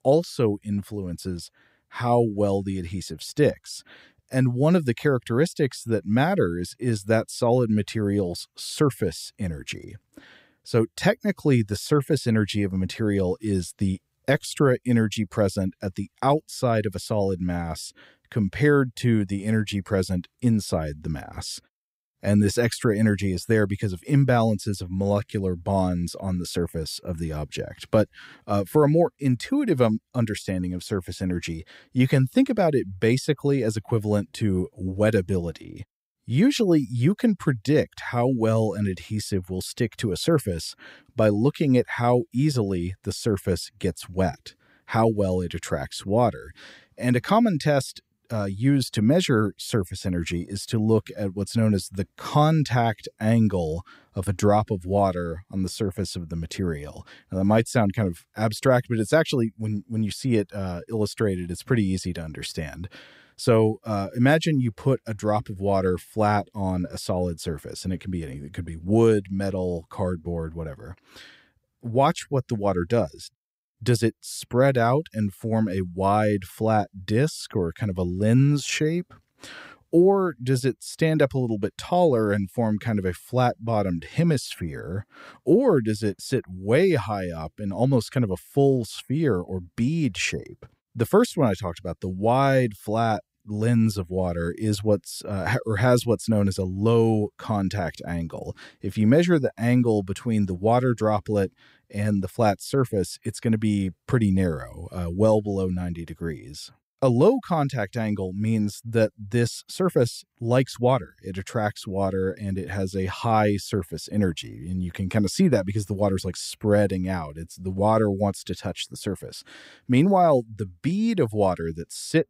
also influences how well the adhesive sticks and one of the characteristics that matters is that solid material's surface energy so technically the surface energy of a material is the Extra energy present at the outside of a solid mass compared to the energy present inside the mass. And this extra energy is there because of imbalances of molecular bonds on the surface of the object. But uh, for a more intuitive um, understanding of surface energy, you can think about it basically as equivalent to wettability usually you can predict how well an adhesive will stick to a surface by looking at how easily the surface gets wet how well it attracts water and a common test uh, used to measure surface energy is to look at what's known as the contact angle of a drop of water on the surface of the material now that might sound kind of abstract but it's actually when, when you see it uh, illustrated it's pretty easy to understand So, uh, imagine you put a drop of water flat on a solid surface, and it can be anything. It could be wood, metal, cardboard, whatever. Watch what the water does. Does it spread out and form a wide, flat disk or kind of a lens shape? Or does it stand up a little bit taller and form kind of a flat bottomed hemisphere? Or does it sit way high up in almost kind of a full sphere or bead shape? The first one I talked about, the wide, flat, Lens of water is what's uh, or has what's known as a low contact angle. If you measure the angle between the water droplet and the flat surface, it's going to be pretty narrow, uh, well below 90 degrees. A low contact angle means that this surface likes water. It attracts water and it has a high surface energy. And you can kind of see that because the water is like spreading out. It's the water wants to touch the surface. Meanwhile, the bead of water that